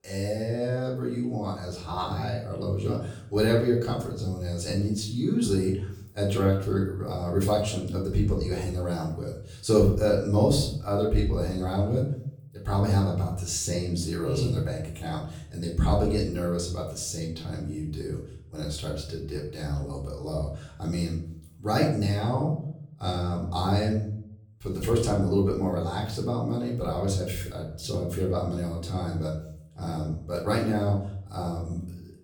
you want, as high or low as you want, whatever your comfort zone is. And it's usually a direct re- uh, reflection of the people that you hang around with. So, uh, most other people that hang around with, they probably have about the same zeros mm. in their bank account. And they probably get nervous about the same time you do when it starts to dip down a little bit low. I mean, right now, um, I'm. For the first time, a little bit more relaxed about money, but I always have, I still have fear about money all the time. But, um, but right now,